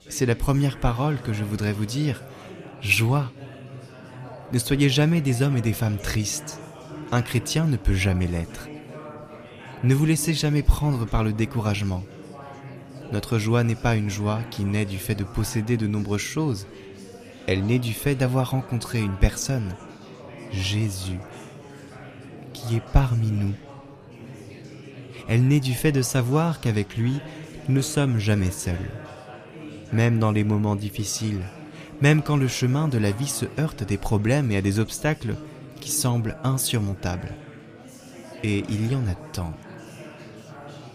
C'est la première parole que je voudrais vous dire. Joie. Ne soyez jamais des hommes et des femmes tristes. Un chrétien ne peut jamais l'être. Ne vous laissez jamais prendre par le découragement. Notre joie n'est pas une joie qui naît du fait de posséder de nombreuses choses, elle naît du fait d'avoir rencontré une personne Jésus qui est parmi nous. Elle naît du fait de savoir qu'avec lui nous ne sommes jamais seuls, même dans les moments difficiles, même quand le chemin de la vie se heurte à des problèmes et à des obstacles qui semblent insurmontables. Et il y en a tant.